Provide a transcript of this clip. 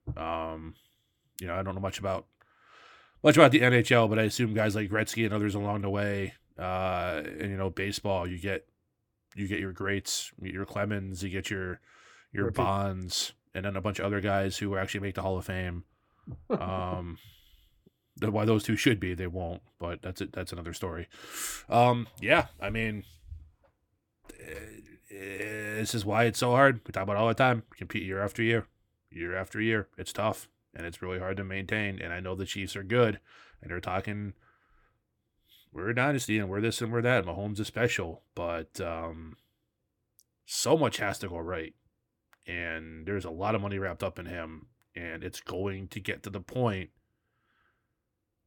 Um, You know, I don't know much about much about the NHL, but I assume guys like Gretzky and others along the way. uh, And you know, baseball you get you get your greats, your Clemens, you get your your Ripley. Bonds. And then a bunch of other guys who actually make the Hall of Fame. Um, why well, those two should be, they won't. But that's it. That's another story. Um, yeah, I mean, it, it, this is why it's so hard. We talk about it all the time. We compete year after year, year after year. It's tough, and it's really hard to maintain. And I know the Chiefs are good, and they're talking, we're a dynasty, and we're this and we're that. And Mahomes is special, but um, so much has to go right. And there's a lot of money wrapped up in him, and it's going to get to the point